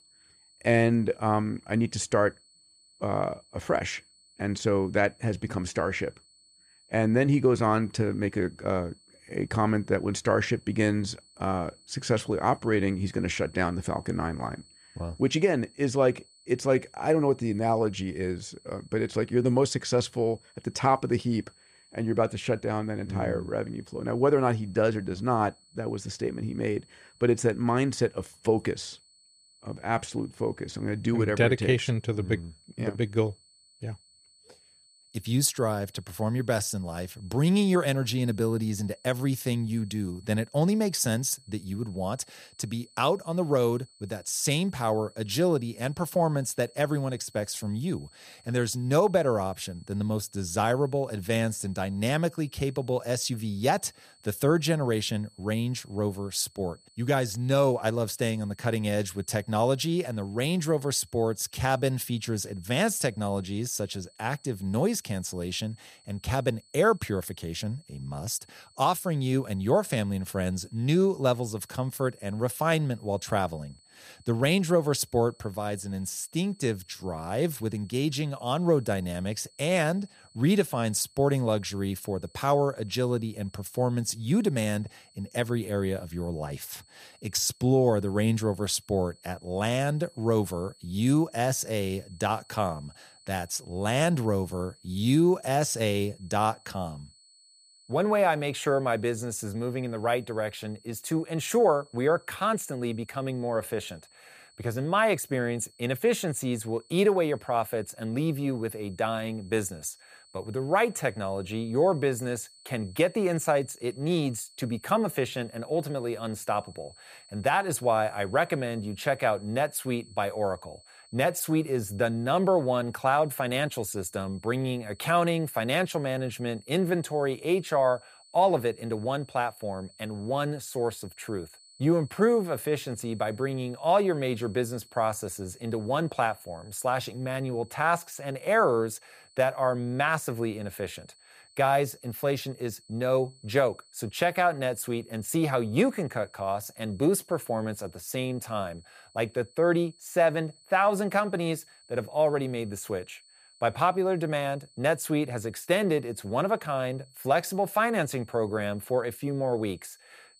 and um, I need to start uh, afresh, and so that has become Starship, and then he goes on to make a. a a comment that when starship begins uh successfully operating he's going to shut down the falcon 9 line wow. which again is like it's like i don't know what the analogy is uh, but it's like you're the most successful at the top of the heap and you're about to shut down that entire mm. revenue flow now whether or not he does or does not that was the statement he made but it's that mindset of focus of absolute focus i'm going to do I mean, whatever dedication it takes. to the mm. big yeah. the big goal if you strive to perform your best in life, bringing your energy and abilities into everything you do, then it only makes sense that you would want to be out on the road with that same power, agility, and performance that everyone expects from you. And there's no better option than the most desirable, advanced, and dynamically capable SUV yet the third generation Range Rover Sport. You guys know I love staying on the cutting edge with technology, and the Range Rover Sports cabin features advanced technologies such as active noise. Cancellation and cabin air purification, a must, offering you and your family and friends new levels of comfort and refinement while traveling. The Range Rover Sport provides an instinctive drive with engaging on-road dynamics and redefines sporting luxury for the power, agility and performance you demand in every area of your life. Explore the Range Rover Sport at landroverusa.com. That's landroverusa.com. One way I make sure my business is moving in the right direction is to ensure we are constantly becoming more efficient. Because, in my experience, inefficiencies will eat away your profits and leave you with a dying business. But with the right technology, your business can get the insights it needs to become efficient and ultimately unstoppable. And that is why I recommend you check out NetSuite by Oracle. NetSuite is the number one cloud financial system, bringing accounting, financial management, inventory, HR, all of it into one platform and one source of truth. You improve efficiency by bringing all your major business processes into one platform, slashing manual tasks and errors that are massively inefficient. Guys, inflation is no joke. So check out NetSuite and see how you can cut costs and boost performance at the same time, like the 37,000 companies that have already made the switch. By popular demand, NetSuite has extended its one of a kind, flexible financing program for a few more weeks.